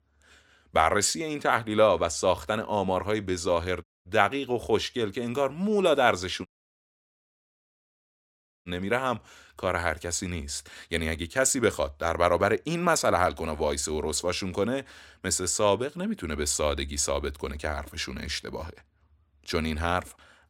بررسی این تحلیل‌ها و ساختن آمارهای به ظاهر دقیق و خوشگل که انگار مولا درزشون نمیره هم کار هر کسی نیست یعنی اگه کسی بخواد در برابر این مسئله حل کنه و و رسواشون کنه مثل سابق نمیتونه به سادگی ثابت کنه که حرفشون اشتباهه چون این حرف